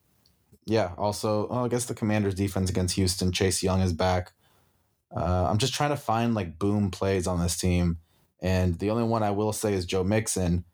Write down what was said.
yeah, also, well, I guess the Commanders defense against Houston, Chase Young is back. Uh, I'm just trying to find like boom plays on this team, and the only one I will say is Joe Mixon,